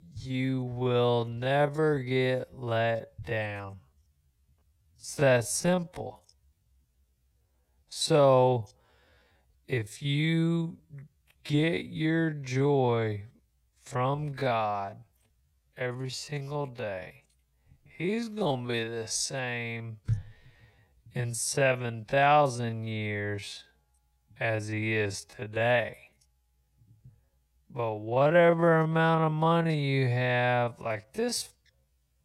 you will never get let down. It's that simple. So, if you get your joy from God. Every single day, he's gonna be the same in seven thousand years as he is today. But whatever amount of money you have, like this,